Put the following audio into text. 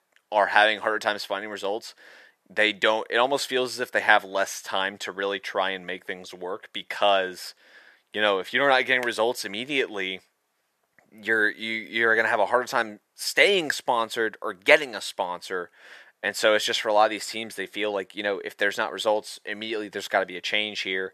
are having harder times finding results, they don't it almost feels as if they have less time to really try and make things work because you know, if you're not getting results immediately, you're you are you gonna have a harder time staying sponsored or getting a sponsor. And so it's just for a lot of these teams, they feel like, you know, if there's not results, immediately there's gotta be a change here.